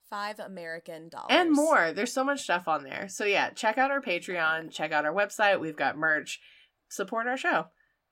5 American dollars. And more. There's so much stuff on there. So yeah, check out our Patreon, check out our website. We've got merch, support our show.